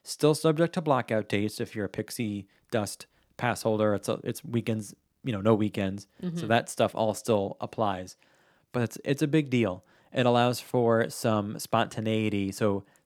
still subject to blockout dates if you're a pixie dust pass holder it's a, it's weekends you know no weekends mm-hmm. so that stuff all still applies but it's it's a big deal it allows for some spontaneity so